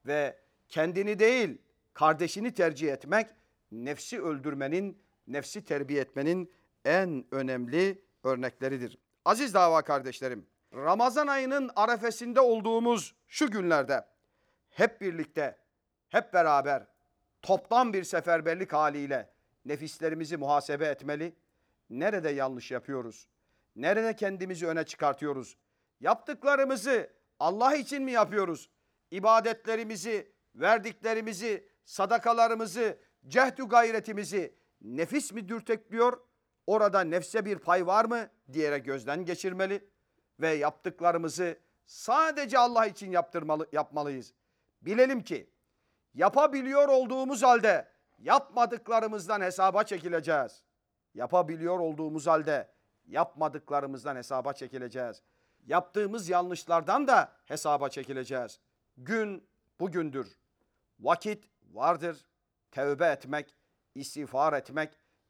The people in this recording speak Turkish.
ve kendini değil kardeşini tercih etmek nefsi öldürmenin, nefsi terbiye etmenin en önemli örnekleridir. Aziz dava kardeşlerim. Ramazan ayının arefesinde olduğumuz şu günlerde hep birlikte, hep beraber toplam bir seferberlik haliyle nefislerimizi muhasebe etmeli. Nerede yanlış yapıyoruz? Nerede kendimizi öne çıkartıyoruz? Yaptıklarımızı Allah için mi yapıyoruz? İbadetlerimizi, verdiklerimizi, sadakalarımızı, cehd gayretimizi nefis mi dürtekliyor? Orada nefse bir pay var mı? Diğere gözden geçirmeli ve yaptıklarımızı sadece Allah için yaptırmalı, yapmalıyız. Bilelim ki yapabiliyor olduğumuz halde yapmadıklarımızdan hesaba çekileceğiz. Yapabiliyor olduğumuz halde yapmadıklarımızdan hesaba çekileceğiz. Yaptığımız yanlışlardan da hesaba çekileceğiz. Gün bugündür. Vakit vardır. Tevbe etmek, istiğfar etmek,